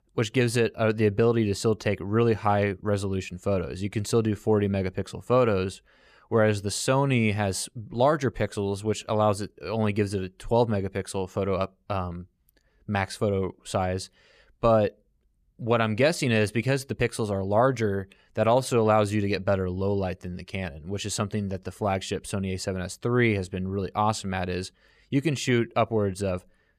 which gives it uh, the ability to still take really high resolution photos. You can still do forty megapixel photos, whereas the Sony has larger pixels, which allows it only gives it a twelve megapixel photo up um, max photo size, but. What I'm guessing is because the pixels are larger, that also allows you to get better low light than the Canon, which is something that the flagship Sony A7S3 has been really awesome at is you can shoot upwards of